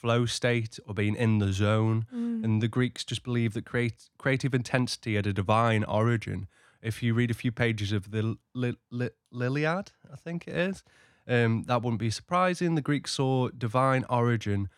state or being in the zone. Mm. and the greeks just believed that create, creative intensity had a divine origin. If you read a few pages of the li- li- Liliad, I think it is, um, that wouldn't be surprising. The Greeks saw divine origin